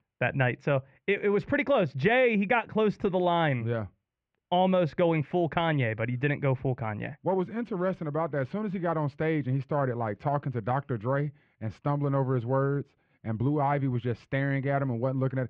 that night so it, it was pretty close jay he got close to the line yeah Almost going full Kanye, but he didn't go full Kanye. What was interesting about that, as soon as he got on stage and he started like talking to Dr. Dre and stumbling over his words, and Blue Ivy was just staring at him and wasn't looking at it,